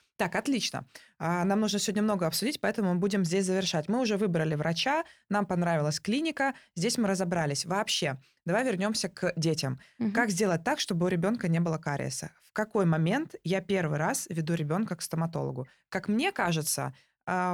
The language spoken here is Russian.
Так, отлично. Нам нужно сегодня много обсудить, поэтому мы будем здесь завершать. Мы уже выбрали врача, нам понравилась клиника, здесь мы разобрались вообще. Давай вернемся к детям. У-у-у. Как сделать так, чтобы у ребенка не было кариеса? В какой момент я первый раз веду ребенка к стоматологу? Как мне кажется?